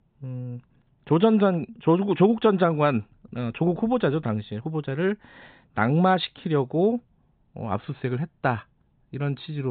조전 전, 조, 전장, 조국 전 장관, 조국 후보자죠, 당시에. 후보자를 낙마시키려고 압수수색을 했다. 이런